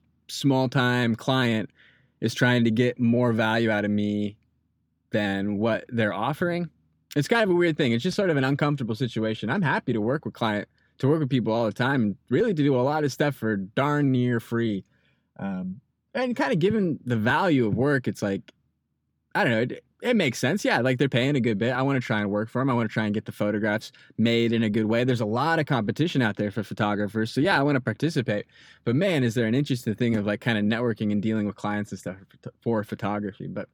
small time client is trying to get more value out of me than what they're offering. It's kind of a weird thing. It's just sort of an uncomfortable situation. I'm happy to work with client to work with people all the time, and really to do a lot of stuff for darn near free. Um, And kind of given the value of work, it's like. I don't know. It, it makes sense. Yeah. Like they're paying a good bit. I want to try and work for them. I want to try and get the photographs made in a good way. There's a lot of competition out there for photographers. So yeah, I want to participate, but man, is there an interesting thing of like kind of networking and dealing with clients and stuff for photography, but